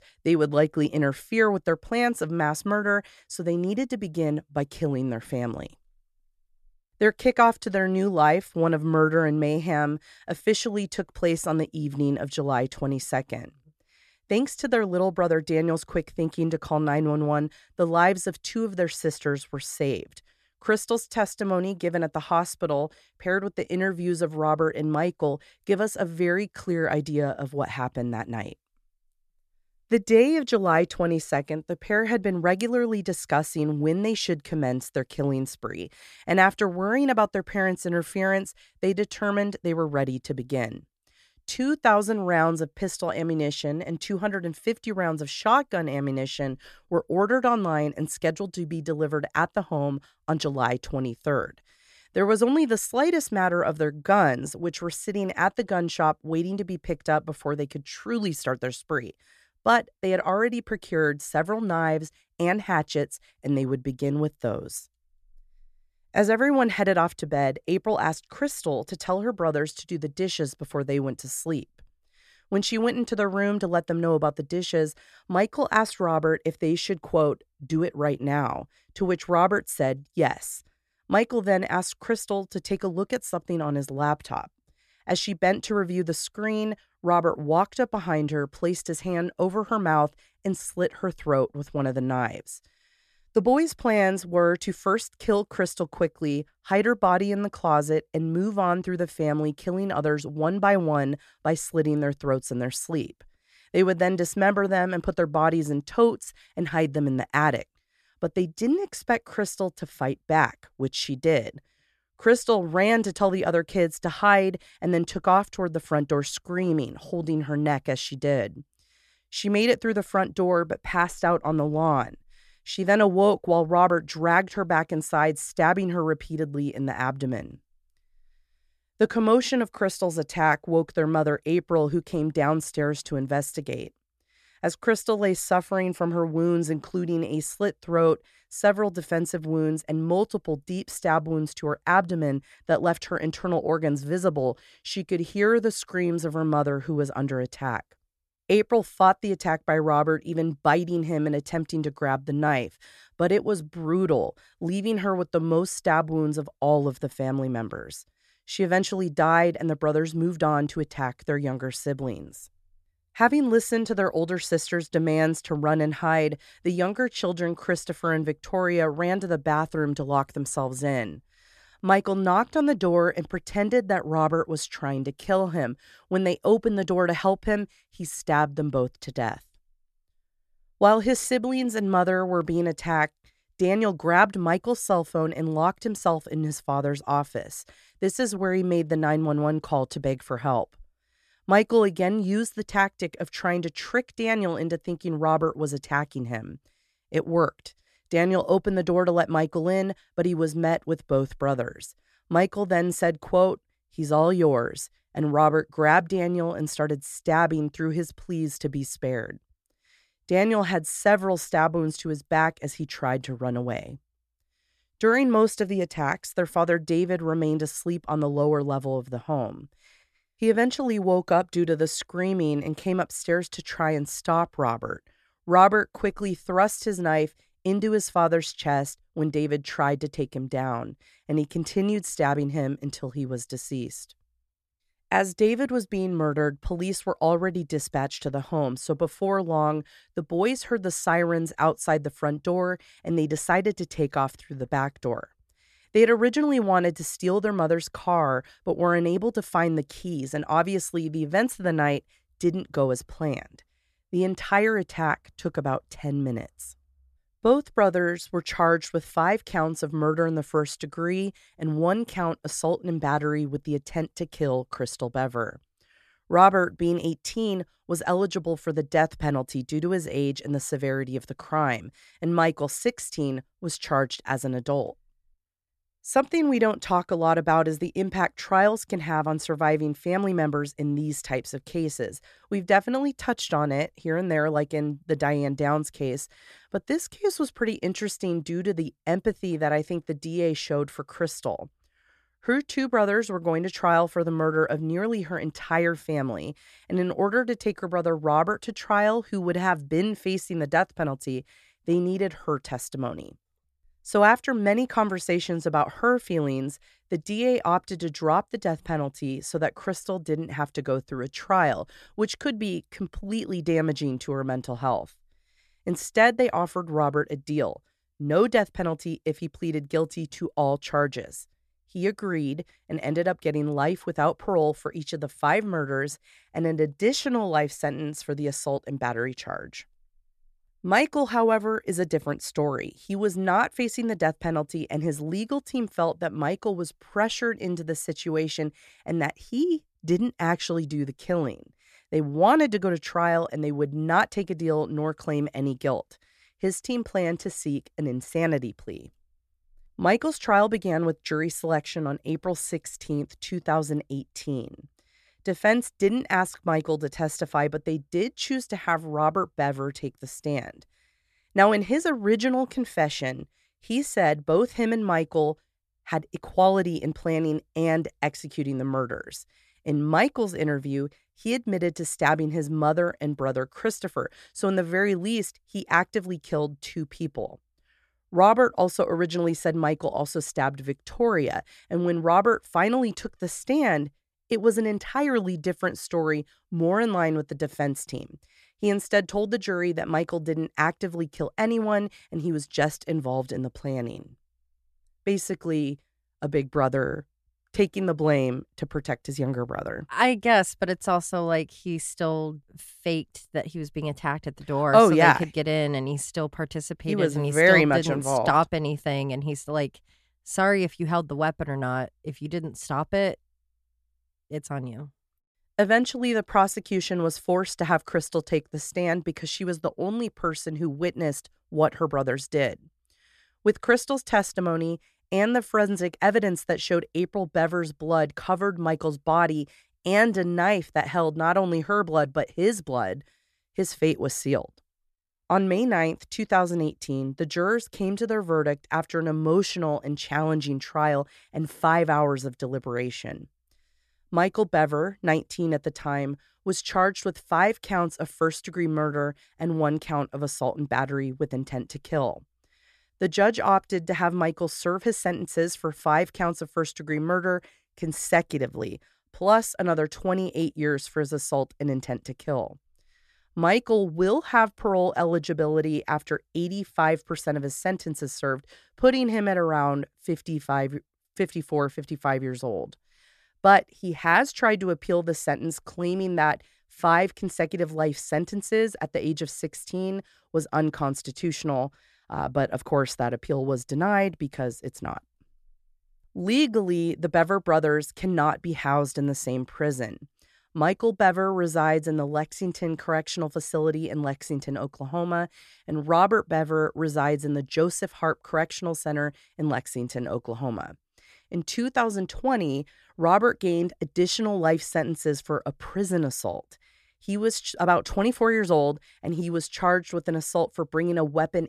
They would likely interfere with their plans of mass murder, so they needed to begin by killing their family. Their kickoff to their new life, one of murder and mayhem, officially took place on the evening of July 22nd. Thanks to their little brother Daniel's quick thinking to call 911, the lives of two of their sisters were saved. Crystal's testimony given at the hospital, paired with the interviews of Robert and Michael, give us a very clear idea of what happened that night. The day of July 22nd, the pair had been regularly discussing when they should commence their killing spree, and after worrying about their parents' interference, they determined they were ready to begin. 2,000 rounds of pistol ammunition and 250 rounds of shotgun ammunition were ordered online and scheduled to be delivered at the home on July 23rd. There was only the slightest matter of their guns, which were sitting at the gun shop waiting to be picked up before they could truly start their spree. But they had already procured several knives and hatchets, and they would begin with those. As everyone headed off to bed, April asked Crystal to tell her brothers to do the dishes before they went to sleep. When she went into the room to let them know about the dishes, Michael asked Robert if they should, quote, do it right now, to which Robert said, yes. Michael then asked Crystal to take a look at something on his laptop. As she bent to review the screen, Robert walked up behind her, placed his hand over her mouth, and slit her throat with one of the knives. The boys' plans were to first kill Crystal quickly, hide her body in the closet, and move on through the family, killing others one by one by slitting their throats in their sleep. They would then dismember them and put their bodies in totes and hide them in the attic. But they didn't expect Crystal to fight back, which she did. Crystal ran to tell the other kids to hide and then took off toward the front door, screaming, holding her neck as she did. She made it through the front door but passed out on the lawn. She then awoke while Robert dragged her back inside, stabbing her repeatedly in the abdomen. The commotion of Crystal's attack woke their mother, April, who came downstairs to investigate. As Crystal lay suffering from her wounds, including a slit throat, several defensive wounds, and multiple deep stab wounds to her abdomen that left her internal organs visible, she could hear the screams of her mother, who was under attack. April fought the attack by Robert, even biting him and attempting to grab the knife, but it was brutal, leaving her with the most stab wounds of all of the family members. She eventually died, and the brothers moved on to attack their younger siblings. Having listened to their older sister's demands to run and hide, the younger children, Christopher and Victoria, ran to the bathroom to lock themselves in. Michael knocked on the door and pretended that Robert was trying to kill him. When they opened the door to help him, he stabbed them both to death. While his siblings and mother were being attacked, Daniel grabbed Michael's cell phone and locked himself in his father's office. This is where he made the 911 call to beg for help. Michael again used the tactic of trying to trick Daniel into thinking Robert was attacking him. It worked daniel opened the door to let michael in but he was met with both brothers michael then said quote he's all yours and robert grabbed daniel and started stabbing through his pleas to be spared daniel had several stab wounds to his back as he tried to run away. during most of the attacks their father david remained asleep on the lower level of the home he eventually woke up due to the screaming and came upstairs to try and stop robert robert quickly thrust his knife. Into his father's chest when David tried to take him down, and he continued stabbing him until he was deceased. As David was being murdered, police were already dispatched to the home, so before long, the boys heard the sirens outside the front door and they decided to take off through the back door. They had originally wanted to steal their mother's car, but were unable to find the keys, and obviously the events of the night didn't go as planned. The entire attack took about 10 minutes. Both brothers were charged with five counts of murder in the first degree and one count assault and battery with the intent to kill Crystal Bever. Robert, being 18, was eligible for the death penalty due to his age and the severity of the crime, and Michael, 16, was charged as an adult. Something we don't talk a lot about is the impact trials can have on surviving family members in these types of cases. We've definitely touched on it here and there, like in the Diane Downs case, but this case was pretty interesting due to the empathy that I think the DA showed for Crystal. Her two brothers were going to trial for the murder of nearly her entire family, and in order to take her brother Robert to trial, who would have been facing the death penalty, they needed her testimony. So, after many conversations about her feelings, the DA opted to drop the death penalty so that Crystal didn't have to go through a trial, which could be completely damaging to her mental health. Instead, they offered Robert a deal no death penalty if he pleaded guilty to all charges. He agreed and ended up getting life without parole for each of the five murders and an additional life sentence for the assault and battery charge. Michael, however, is a different story. He was not facing the death penalty, and his legal team felt that Michael was pressured into the situation and that he didn't actually do the killing. They wanted to go to trial and they would not take a deal nor claim any guilt. His team planned to seek an insanity plea. Michael's trial began with jury selection on April 16, 2018. Defense didn't ask Michael to testify, but they did choose to have Robert Bever take the stand. Now, in his original confession, he said both him and Michael had equality in planning and executing the murders. In Michael's interview, he admitted to stabbing his mother and brother, Christopher. So, in the very least, he actively killed two people. Robert also originally said Michael also stabbed Victoria. And when Robert finally took the stand, it was an entirely different story more in line with the defense team he instead told the jury that michael didn't actively kill anyone and he was just involved in the planning basically a big brother taking the blame to protect his younger brother i guess but it's also like he still faked that he was being attacked at the door oh, so yeah. they could get in and he still participated he was and he very still much didn't involved. stop anything and he's like sorry if you held the weapon or not if you didn't stop it it's on you. Eventually, the prosecution was forced to have Crystal take the stand because she was the only person who witnessed what her brothers did. With Crystal's testimony and the forensic evidence that showed April Bever's blood covered Michael's body and a knife that held not only her blood, but his blood, his fate was sealed. On May 9th, 2018, the jurors came to their verdict after an emotional and challenging trial and five hours of deliberation. Michael Bever, 19 at the time, was charged with five counts of first degree murder and one count of assault and battery with intent to kill. The judge opted to have Michael serve his sentences for five counts of first degree murder consecutively, plus another 28 years for his assault and intent to kill. Michael will have parole eligibility after 85% of his sentence is served, putting him at around 55, 54, 55 years old. But he has tried to appeal the sentence, claiming that five consecutive life sentences at the age of 16 was unconstitutional. Uh, but of course, that appeal was denied because it's not. Legally, the Bever brothers cannot be housed in the same prison. Michael Bever resides in the Lexington Correctional Facility in Lexington, Oklahoma, and Robert Bever resides in the Joseph Harp Correctional Center in Lexington, Oklahoma. In 2020, Robert gained additional life sentences for a prison assault. He was ch- about 24 years old and he was charged with an assault for bringing a weapon